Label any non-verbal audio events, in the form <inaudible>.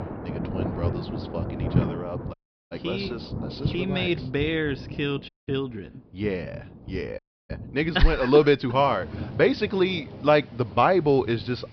Nigga, twin brothers was fucking each other up. Like, he, let's just let's just. He relax. made bears kill children. Yeah, yeah. Niggas went a little <laughs> bit too hard. Basically, like the Bible is just